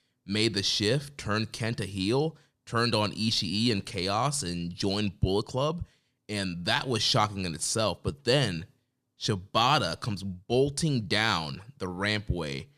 made the shift, turned Kent a heel, turned on Ishii and Chaos, and joined Bullet Club. And that was shocking in itself. But then Shibata comes bolting down the rampway